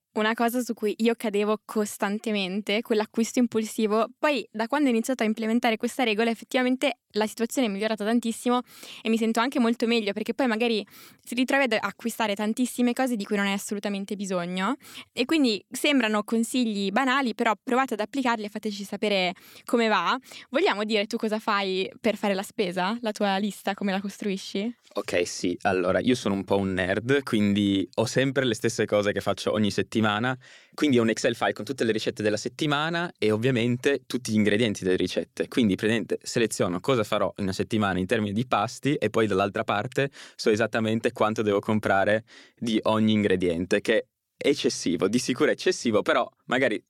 una cosa su cui io cadevo costantemente, quell'acquisto impulsivo. Poi, da quando ho iniziato a implementare questa regola, effettivamente la situazione è migliorata tantissimo e mi sento anche molto meglio perché poi magari si ritrova ad acquistare tantissime cose di cui non hai assolutamente bisogno e quindi sembrano consigli banali però provate ad applicarli e fateci sapere come va vogliamo dire tu cosa fai per fare la spesa la tua lista come la costruisci ok sì allora io sono un po' un nerd quindi ho sempre le stesse cose che faccio ogni settimana quindi ho un Excel file con tutte le ricette della settimana e ovviamente tutti gli ingredienti delle ricette quindi seleziono cosa farò in una settimana in termini di pasti e poi dall'altra parte so esattamente quanto devo comprare di ogni ingrediente che è eccessivo, di sicuro è eccessivo, però magari